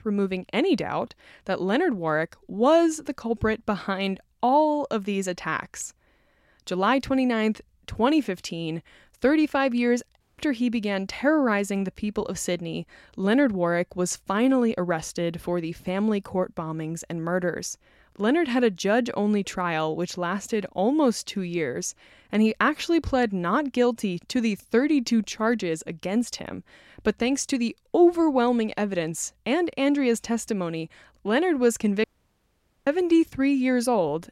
removing any doubt that Leonard Warwick was the culprit behind all of these attacks. July 29, 2015, 35 years after he began terrorizing the people of Sydney, Leonard Warwick was finally arrested for the family court bombings and murders. Leonard had a judge only trial, which lasted almost two years, and he actually pled not guilty to the 32 charges against him. But thanks to the overwhelming evidence and Andrea's testimony, Leonard was convicted 73 years old